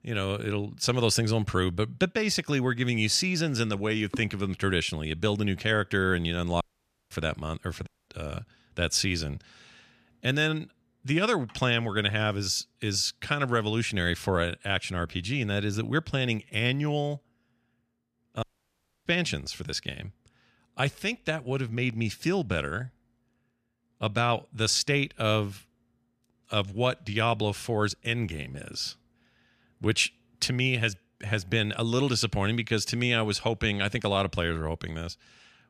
you know, it'll some of those things will improve. But, but basically, we're giving you seasons in the way you think of them traditionally. You build a new character, and you unlock for that month or for uh, that season. And then the other plan we're going to have is is kind of revolutionary for an action RPG, and that is that we're planning annual expansions for this game i think that would have made me feel better about the state of, of what diablo 4's endgame is which to me has has been a little disappointing because to me i was hoping i think a lot of players were hoping this